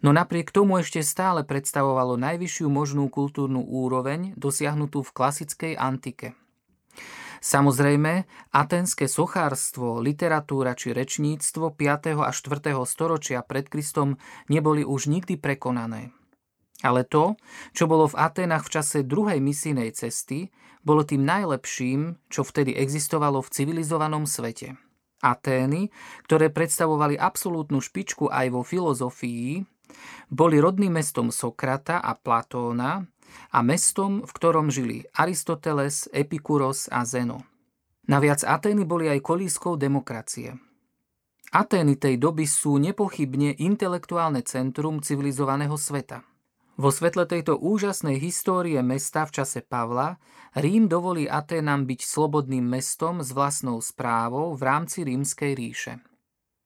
No napriek tomu ešte stále predstavovalo najvyššiu možnú kultúrnu úroveň dosiahnutú v klasickej antike. Samozrejme, aténske sochárstvo, literatúra či rečníctvo 5. a 4. storočia pred Kristom neboli už nikdy prekonané. Ale to, čo bolo v Aténach v čase druhej misijnej cesty, bolo tým najlepším, čo vtedy existovalo v civilizovanom svete. Atény, ktoré predstavovali absolútnu špičku aj vo filozofii, boli rodným mestom Sokrata a Platóna a mestom, v ktorom žili Aristoteles, Epikuros a Zeno. Naviac Atény boli aj kolískou demokracie. Atény tej doby sú nepochybne intelektuálne centrum civilizovaného sveta. Vo svetle tejto úžasnej histórie mesta v čase Pavla, Rím dovolí Atenám byť slobodným mestom s vlastnou správou v rámci Rímskej ríše.